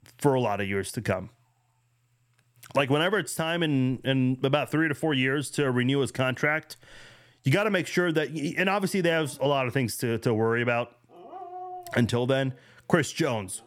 for a lot of years to come. Like whenever it's time in in about three to four years to renew his contract, you got to make sure that. You, and obviously they have a lot of things to, to worry about until then. Chris Jones,